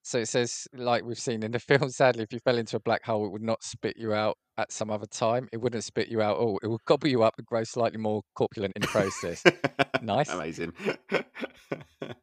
so it says like we've seen in the film, sadly, if you fell into a black hole, it would not spit you out at some other time it wouldn't spit you out at all. it would gobble you up and grow slightly more corpulent in the process nice amazing.